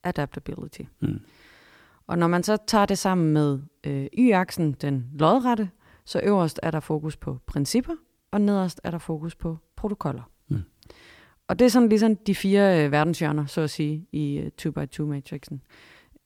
adaptability. Mm. Og når man så tager det sammen med øh, y-aksen, den lodrette, så øverst er der fokus på principper, og nederst er der fokus på protokoller. Mm. Og det er sådan ligesom de fire verdenshjørner, så at sige, i 2x2-matrixen.